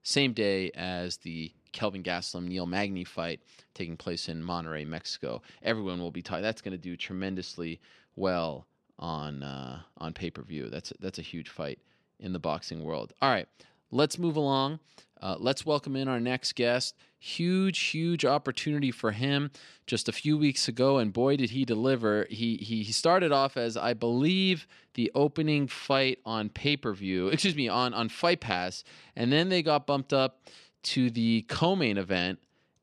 same day as the Kelvin Gastelum Neil Magni fight taking place in Monterey, Mexico. Everyone will be tied. That's going to do tremendously well on, uh, on pay per view. That's, that's a huge fight in the boxing world. All right let's move along uh, let's welcome in our next guest huge huge opportunity for him just a few weeks ago and boy did he deliver he, he, he started off as i believe the opening fight on pay-per-view excuse me on, on fight pass and then they got bumped up to the co event